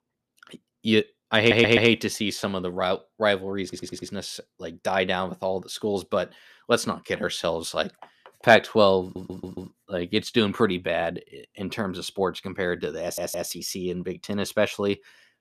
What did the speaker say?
you, I hate to see some of the rivalries this, like die down with all the schools. But let's not get ourselves like Pac-12 like it's doing pretty bad in terms of sports compared to the SEC and Big Ten especially.